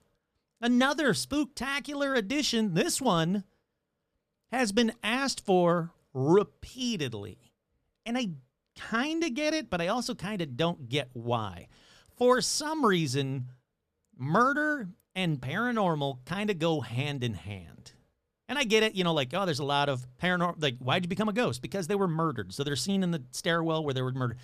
Another spooktacular edition. This one has been asked for repeatedly. And I kind of get it, but I also kind of don't get why. For some reason, murder and paranormal kind of go hand in hand. And I get it, you know, like, oh, there's a lot of paranormal. Like, why'd you become a ghost? Because they were murdered. So they're seen in the stairwell where they were murdered.